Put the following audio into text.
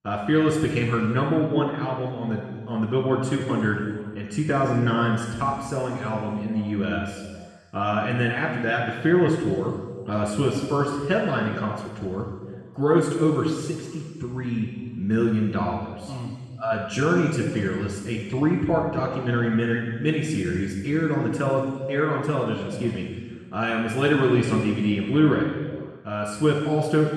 Uh, Fearless became her number one album on the, on the Billboard 200 and 2009's top selling album in the US. Uh, and then after that, the Fearless Tour. Uh, Swift's first headlining concert tour grossed over sixty-three million dollars. Mm. A uh, journey to fearless, a three-part documentary min- mini-series, aired on the tele- aired on television, excuse me, uh, and was later released on DVD and Blu-ray. Uh, Swift also